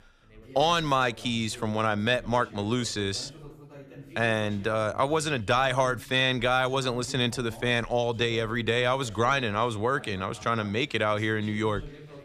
on my keys from when I met Mark Malusis and uh, I wasn't a diehard fan guy. I wasn't listening to the fan all day, every day. I was grinding. I was working. I was trying to make it out here in New York,